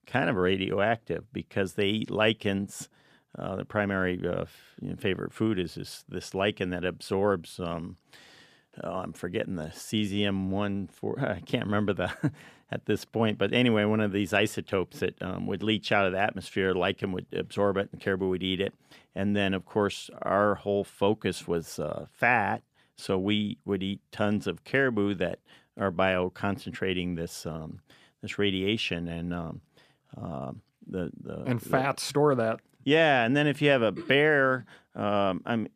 kind of radioactive because they eat lichens uh, the primary uh, f- you know, favorite food is this, this lichen that absorbs. Um, oh, I'm forgetting the cesium one four. I can't remember the at this point. But anyway, one of these isotopes that um, would leach out of the atmosphere, lichen would absorb it, and caribou would eat it. And then, of course, our whole focus was uh, fat, so we would eat tons of caribou that are bio concentrating this um, this radiation and um, uh, the, the and the- fat store that. Yeah, and then if you have a bear, um, I'm,